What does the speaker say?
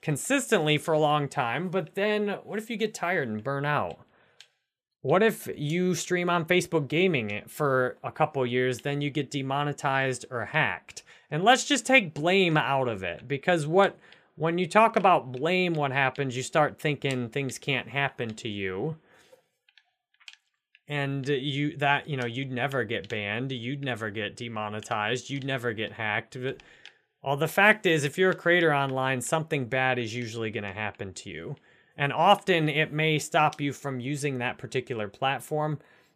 consistently for a long time. But then, what if you get tired and burn out? What if you stream on Facebook gaming for a couple years, then you get demonetized or hacked? And let's just take blame out of it because what when you talk about blame, what happens? You start thinking things can't happen to you. And you that, you know, you'd never get banned, you'd never get demonetized, you'd never get hacked. Well, the fact is, if you're a creator online, something bad is usually gonna happen to you. And often it may stop you from using that particular platform.